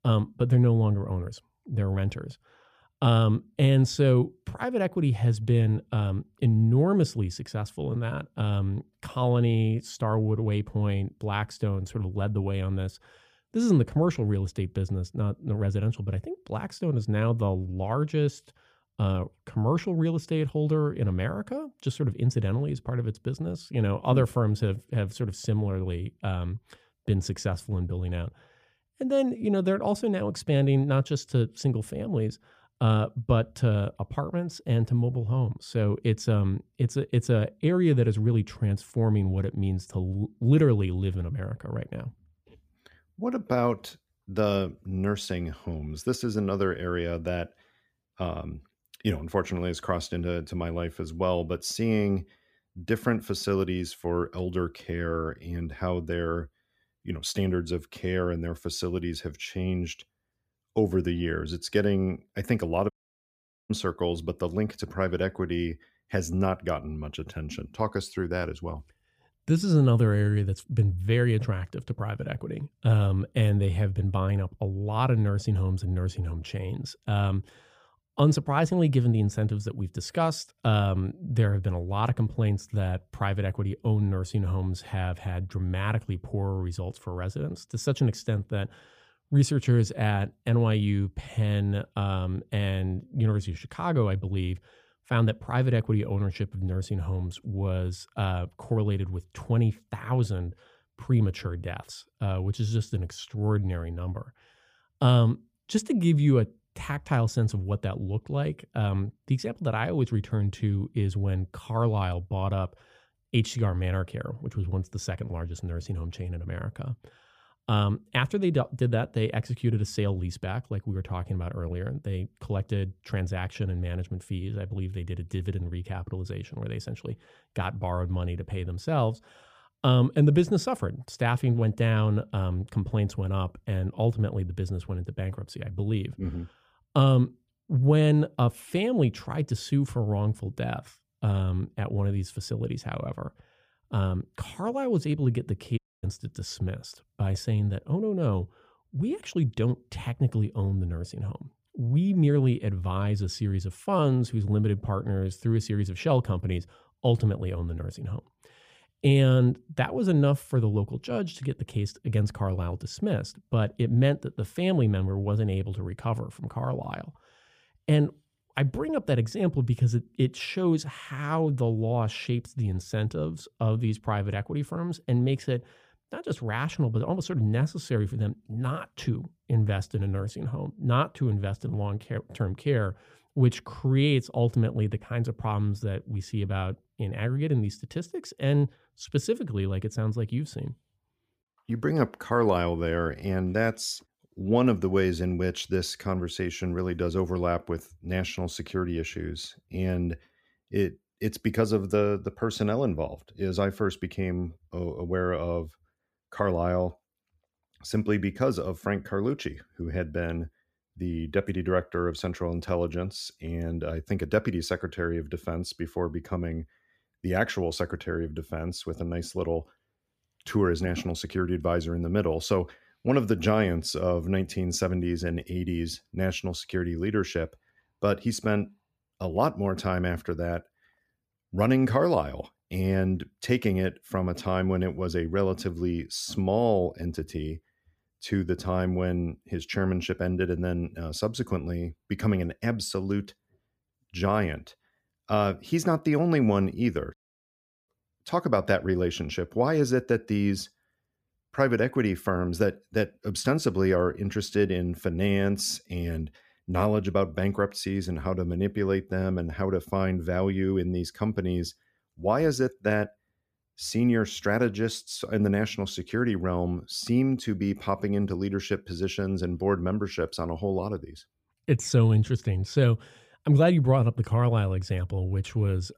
um, but they're no longer owners. They're renters. Um, and so private equity has been um, enormously successful in that. Um, Colony, Starwood Waypoint, Blackstone sort of led the way on this. This isn't the commercial real estate business, not the residential, but I think Blackstone is now the largest... Uh, commercial real estate holder in America, just sort of incidentally, as part of its business. You know, other mm-hmm. firms have have sort of similarly um, been successful in building out. And then, you know, they're also now expanding not just to single families, uh, but to apartments and to mobile homes. So it's um it's a it's an area that is really transforming what it means to l- literally live in America right now. What about the nursing homes? This is another area that. um you know, unfortunately has crossed into to my life as well. But seeing different facilities for elder care and how their, you know, standards of care and their facilities have changed over the years. It's getting, I think, a lot of some circles, but the link to private equity has not gotten much attention. Talk us through that as well. This is another area that's been very attractive to private equity. Um, and they have been buying up a lot of nursing homes and nursing home chains. Um Unsurprisingly, given the incentives that we've discussed, um, there have been a lot of complaints that private equity owned nursing homes have had dramatically poorer results for residents to such an extent that researchers at NYU, Penn, um, and University of Chicago, I believe, found that private equity ownership of nursing homes was uh, correlated with 20,000 premature deaths, uh, which is just an extraordinary number. Um, just to give you a tactile sense of what that looked like um, the example that i always return to is when carlisle bought up hcr manor care which was once the second largest nursing home chain in america um, after they do- did that they executed a sale leaseback like we were talking about earlier they collected transaction and management fees i believe they did a dividend recapitalization where they essentially got borrowed money to pay themselves um, and the business suffered staffing went down um, complaints went up and ultimately the business went into bankruptcy i believe mm-hmm. Um, when a family tried to sue for wrongful death um, at one of these facilities however um, carlisle was able to get the case against it dismissed by saying that oh no no we actually don't technically own the nursing home we merely advise a series of funds whose limited partners through a series of shell companies ultimately own the nursing home and that was enough for the local judge to get the case against Carlisle dismissed. But it meant that the family member wasn't able to recover from Carlisle. And I bring up that example because it, it shows how the law shapes the incentives of these private equity firms and makes it not just rational, but almost sort of necessary for them not to invest in a nursing home, not to invest in long term care. Which creates ultimately the kinds of problems that we see about in aggregate in these statistics, and specifically like it sounds like you've seen you bring up Carlisle there, and that's one of the ways in which this conversation really does overlap with national security issues and it it's because of the the personnel involved As I first became aware of Carlisle simply because of Frank Carlucci, who had been. The deputy director of central intelligence, and I think a deputy secretary of defense before becoming the actual secretary of defense with a nice little tour as national security advisor in the middle. So, one of the giants of 1970s and 80s national security leadership. But he spent a lot more time after that running Carlisle and taking it from a time when it was a relatively small entity. To the time when his chairmanship ended, and then uh, subsequently becoming an absolute giant, uh, he's not the only one either. talk about that relationship. Why is it that these private equity firms that that ostensibly are interested in finance and knowledge about bankruptcies and how to manipulate them and how to find value in these companies? Why is it that? Senior strategists in the national security realm seem to be popping into leadership positions and board memberships on a whole lot of these. It's so interesting. So, I'm glad you brought up the Carlisle example, which was